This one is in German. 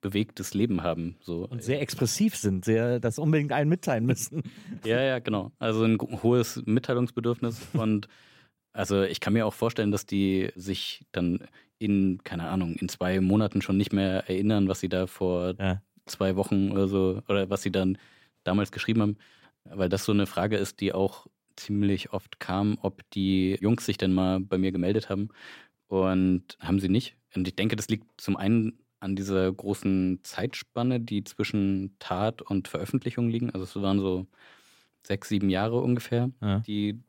bewegtes Leben haben. So. Und sehr expressiv sind, das unbedingt allen mitteilen müssen. ja, ja, genau. Also ein hohes Mitteilungsbedürfnis und also ich kann mir auch vorstellen, dass die sich dann in, keine Ahnung, in zwei Monaten schon nicht mehr erinnern, was sie da vor ja. zwei Wochen oder so, oder was sie dann damals geschrieben haben, weil das so eine Frage ist, die auch ziemlich oft kam, ob die Jungs sich denn mal bei mir gemeldet haben und haben sie nicht. Und ich denke, das liegt zum einen... An dieser großen Zeitspanne, die zwischen Tat und Veröffentlichung liegen. Also, es waren so sechs, sieben Jahre ungefähr, ja. die